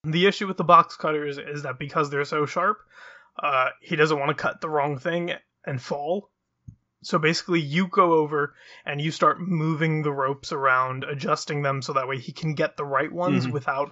The issue with the box cutters is that because they're so sharp, uh, he doesn't want to cut the wrong thing and fall. So basically, you go over and you start moving the ropes around, adjusting them so that way he can get the right ones mm-hmm. without.